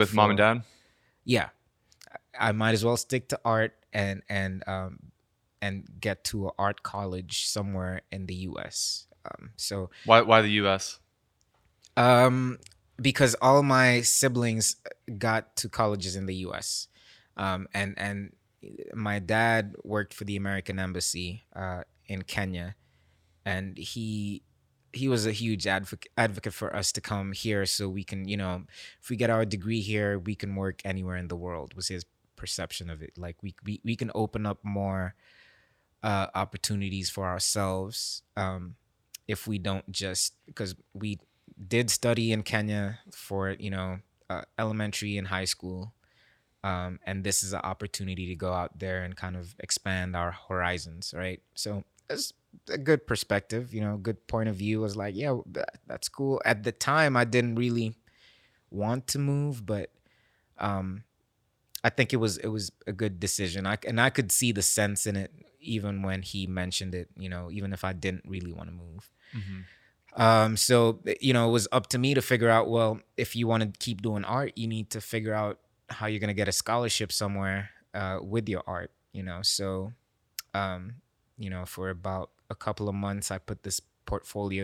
for, mom and dad. Yeah, I might as well stick to art and and um, and get to an art college somewhere in the U.S. Um, so why why the U.S.? Um, because all my siblings got to colleges in the U.S. Um, and and my dad worked for the American Embassy uh, in Kenya, and he he was a huge advocate for us to come here so we can you know if we get our degree here we can work anywhere in the world was his perception of it like we we we can open up more uh opportunities for ourselves um if we don't just cuz we did study in Kenya for you know uh, elementary and high school um and this is an opportunity to go out there and kind of expand our horizons right so that's a good perspective, you know. Good point of view. I was like, yeah, that's cool. At the time, I didn't really want to move, but um, I think it was it was a good decision. I and I could see the sense in it, even when he mentioned it. You know, even if I didn't really want to move. Mm-hmm. Um, so, you know, it was up to me to figure out. Well, if you want to keep doing art, you need to figure out how you're gonna get a scholarship somewhere uh, with your art. You know, so. Um, you know, for about a couple of months, I put this portfolio